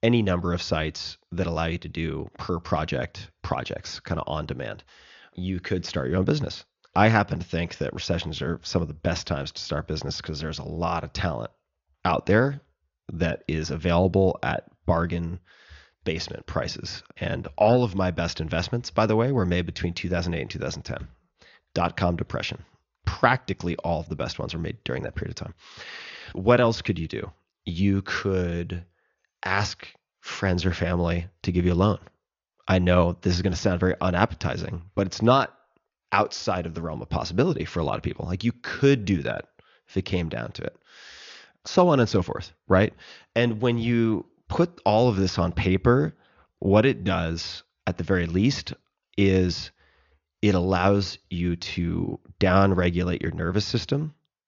any number of sites that allow you to do per project projects kind of on demand you could start your own business I happen to think that recessions are some of the best times to start business because there's a lot of talent out there that is available at bargain basement prices. And all of my best investments, by the way, were made between 2008 and 2010. Dot com depression. Practically all of the best ones were made during that period of time. What else could you do? You could ask friends or family to give you a loan. I know this is going to sound very unappetizing, but it's not. Outside of the realm of possibility for a lot of people, like you could do that if it came down to it, so on and so forth, right? And when you put all of this on paper, what it does at the very least is it allows you to down regulate your nervous system